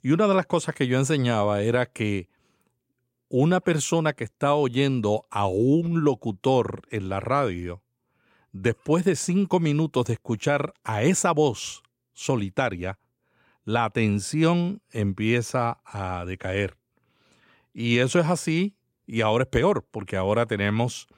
y una de las cosas que yo enseñaba era que una persona que está oyendo a un locutor en la radio, después de cinco minutos de escuchar a esa voz solitaria, la atención empieza a decaer. Y eso es así, y ahora es peor, porque ahora tenemos